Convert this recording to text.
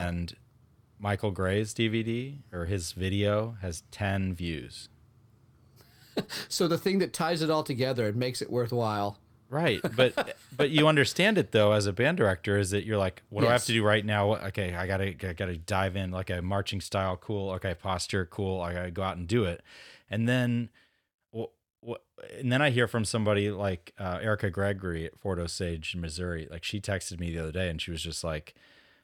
michael gray's dvd or his video has 10 views so the thing that ties it all together it makes it worthwhile right but but you understand it though as a band director is that you're like what yes. do i have to do right now okay i gotta I gotta dive in like okay, a marching style cool okay posture cool i gotta go out and do it and then, wh- wh- And then I hear from somebody like uh, Erica Gregory at Fort Osage, Missouri. Like she texted me the other day, and she was just like,